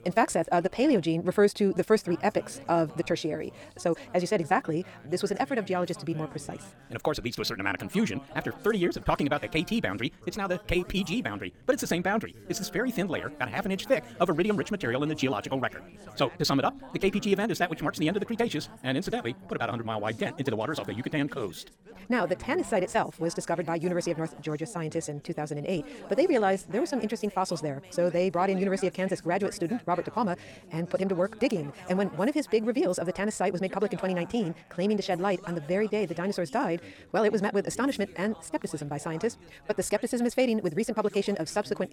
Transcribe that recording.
In fact, Seth, uh, the Paleogene refers to the first three epochs of the Tertiary. So as you said exactly this was an effort of geologists to be more precise and of course it leads to a certain amount of confusion after 30 years of talking about the KT boundary it's now the KPG boundary but it's the same boundary it's this very thin layer about a half an inch thick of iridium rich material in the geological record so to sum it up the KPG event is that which marks the end of the cretaceous and incidentally about a hundred mile wide dent into the waters off the Yucatan coast. Now, the Tannis site itself was discovered by University of North Georgia scientists in 2008, but they realized there were some interesting fossils there. So they brought in University of Kansas graduate student Robert De Palma and put him to work digging and when one of his big reveals of the tanis site was made public in 2019 claiming to shed light on the very day the dinosaurs died well it was met with astonishment and skepticism by scientists but the skepticism is fading with recent publication of subsequent